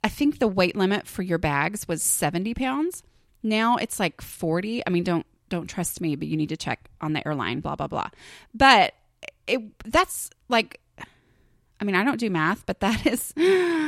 I think the weight limit for your bags was 70 pounds now it's like forty I mean don't don't trust me but you need to check on the airline blah blah blah but it that's like I mean, I don't do math, but that is,